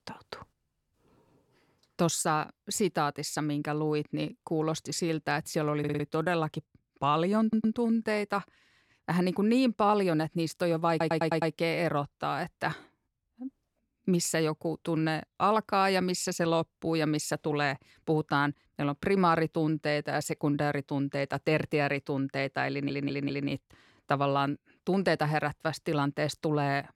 Tuossa sitaatissa, minkä luit, niin kuulosti siltä, että siellä oli todellakin paljon tunteita. Vähän niin kuin niin paljon, että niistä on jo vaikea erottaa, että missä joku tunne alkaa ja missä se loppuu ja missä tulee, puhutaan. Meillä on primaaritunteita ja sekundääritunteita, tertiääritunteita, eli niitä tavallaan tunteita herättävästä tilanteesta tulee